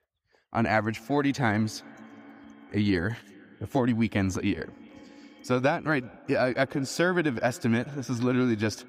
on average 40 times a year 40 weekends a year so that right a, a conservative estimate this is literally just